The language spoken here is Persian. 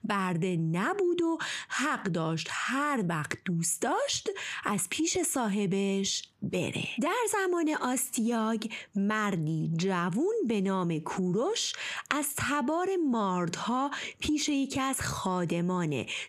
برده نبود و حق داشت هر وقت دوست داشت از پیش صاحبش بره. در زمان آستیاگ مردی جوون به نام کوروش از تبار ماردها پیش یکی از خادمان